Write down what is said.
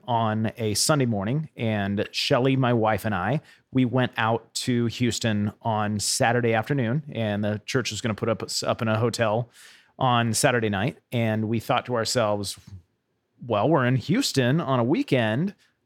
on a sunday morning and shelly my wife and i we went out to houston on saturday afternoon and the church was going to put up us up in a hotel on saturday night and we thought to ourselves well we're in houston on a weekend